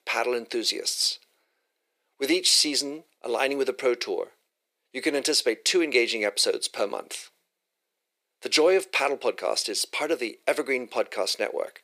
paddle enthusiasts. With each season aligning with a pro tour, you can anticipate two engaging episodes per month. The Joy of Paddle Podcast is part of the Evergreen Podcast Network,